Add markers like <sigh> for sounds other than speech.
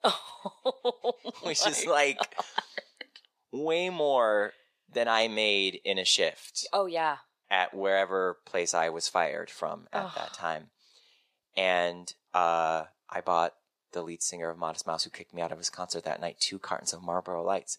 Oh, <laughs> Which is God. like way more than I made in a shift. Oh yeah. At wherever place I was fired from at oh. that time. And uh, I bought the lead singer of Modest Mouse, who kicked me out of his concert that night, two cartons of Marlboro Lights.